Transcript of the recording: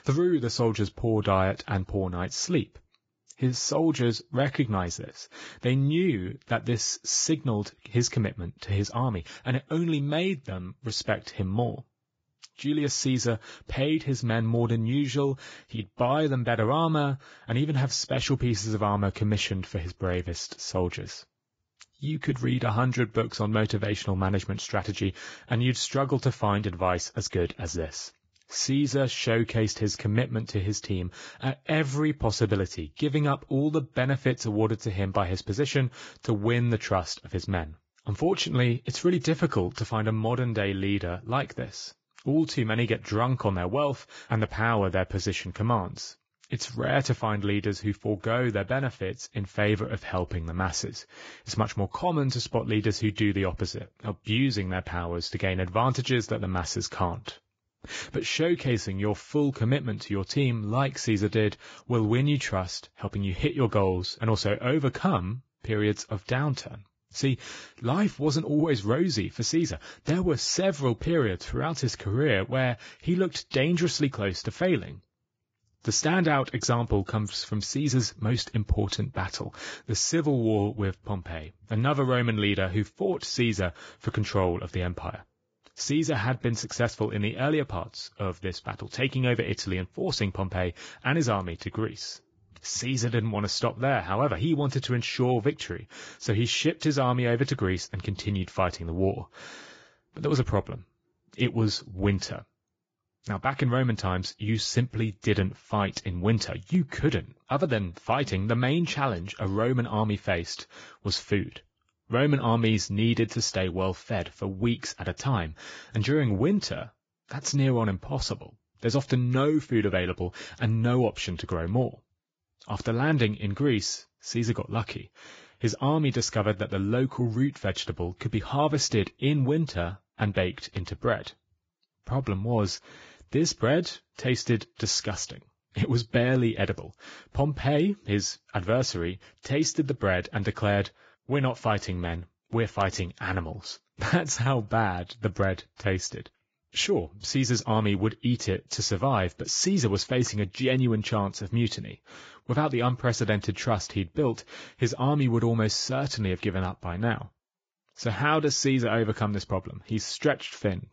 through the soldiers poor diet and poor night's sleep his soldiers recognized this. They knew that this signaled his commitment to his army, and it only made them respect him more. Julius Caesar paid his men more than usual, he'd buy them better armor, and even have special pieces of armor commissioned for his bravest soldiers. You could read a hundred books on motivational management strategy, and you'd struggle to find advice as good as this caesar showcased his commitment to his team at every possibility giving up all the benefits awarded to him by his position to win the trust of his men unfortunately it's really difficult to find a modern day leader like this all too many get drunk on their wealth and the power their position commands it's rare to find leaders who forego their benefits in favour of helping the masses it's much more common to spot leaders who do the opposite abusing their powers to gain advantages that the masses can't but showcasing your full commitment to your team, like Caesar did, will win you trust, helping you hit your goals and also overcome periods of downturn. See, life wasn't always rosy for Caesar. There were several periods throughout his career where he looked dangerously close to failing. The standout example comes from Caesar's most important battle, the civil war with Pompey, another Roman leader who fought Caesar for control of the empire. Caesar had been successful in the earlier parts of this battle, taking over Italy and forcing Pompey and his army to Greece. Caesar didn't want to stop there, however, he wanted to ensure victory, so he shipped his army over to Greece and continued fighting the war. But there was a problem it was winter. Now, back in Roman times, you simply didn't fight in winter, you couldn't. Other than fighting, the main challenge a Roman army faced was food. Roman armies needed to stay well fed for weeks at a time, and during winter, that's near on impossible. There's often no food available and no option to grow more. After landing in Greece, Caesar got lucky. His army discovered that the local root vegetable could be harvested in winter and baked into bread. Problem was, this bread tasted disgusting. It was barely edible. Pompey, his adversary, tasted the bread and declared, we're not fighting men, we're fighting animals. That's how bad the bread tasted. Sure, Caesar's army would eat it to survive, but Caesar was facing a genuine chance of mutiny. Without the unprecedented trust he'd built, his army would almost certainly have given up by now. So, how does Caesar overcome this problem? He's stretched thin,